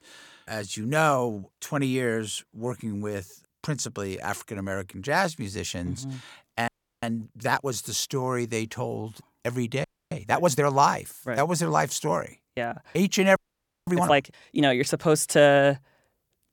as you know, 20 years working with principally african-american jazz musicians. Mm-hmm. and that was the story they told every day. that right. was their life. Right. that was their life story. Yeah. each and every it's one. It's like you know, you're supposed to